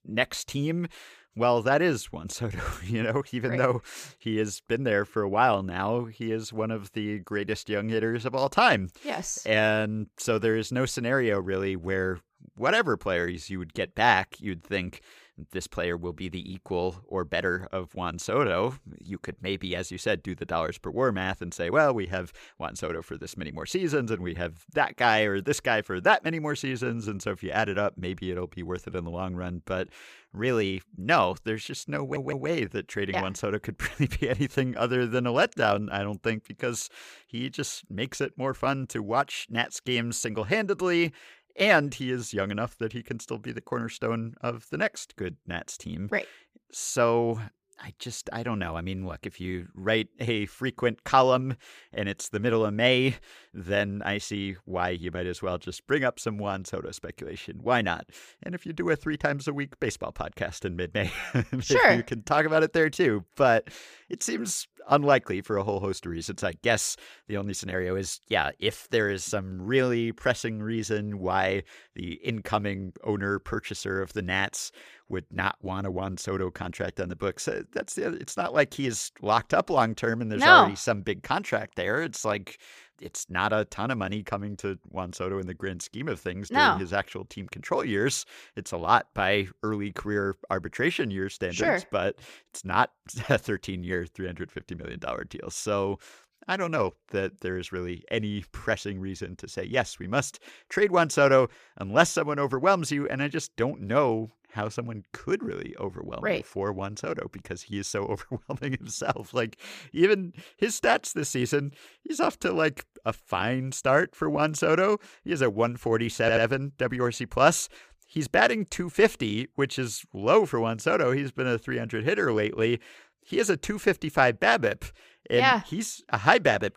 next team. Well, that is one. So, you know, even right. though he has been there for a while now, he is one of the greatest young hitters of all time. Yes. And so there is no scenario really where whatever players you would get back, you'd think, this player will be the equal or better of Juan Soto. You could maybe, as you said, do the dollars per war math and say, well, we have Juan Soto for this many more seasons, and we have that guy or this guy for that many more seasons. And so if you add it up, maybe it'll be worth it in the long run. But really, no, there's just no way that trading yeah. Juan Soto could really be anything other than a letdown, I don't think, because he just makes it more fun to watch Nats games single handedly. And he is young enough that he can still be the cornerstone of the next good Nats team. Right. So. I just, I don't know. I mean, look, if you write a frequent column and it's the middle of May, then I see why you might as well just bring up some one Soto speculation. Why not? And if you do a three times a week baseball podcast in mid May, sure. you can talk about it there too. But it seems unlikely for a whole host of reasons. I guess the only scenario is yeah, if there is some really pressing reason why the incoming owner purchaser of the Nats. Would not want a Juan Soto contract on the books. That's the, it's not like he is locked up long term and there's no. already some big contract there. It's like it's not a ton of money coming to Juan Soto in the grand scheme of things during no. his actual team control years. It's a lot by early career arbitration year standards, sure. but it's not a 13 year, $350 million deal. So I don't know that there is really any pressing reason to say, yes, we must trade Juan Soto unless someone overwhelms you. And I just don't know. How someone could really overwhelm right. for one Soto because he is so overwhelming himself. Like even his stats this season, he's off to like a fine start for one Soto. He has a one forty seven WRC plus. He's batting two fifty, which is low for one Soto. He's been a three hundred hitter lately. He has a two fifty five BABIP, and yeah. he's a high BABIP